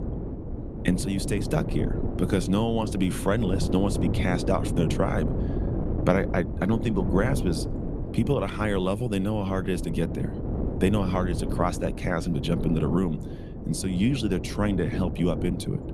and so you stay stuck here because no one wants to be friendless no one wants to be cast out from their tribe but i i, I don't think they'll grasp is people at a higher level they know how hard it is to get there they know how hard it is to cross that chasm to jump into the room. And so usually they're trying to help you up into it.